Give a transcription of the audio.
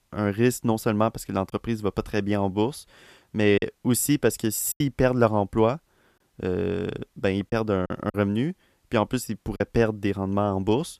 un risque non seulement parce que l'entreprise ne va pas très bien en bourse, mais aussi parce que s'ils perdent leur emploi, euh, bien, ils perdent un, un revenu. Puis en plus, ils pourraient perdre des rendements en bourse.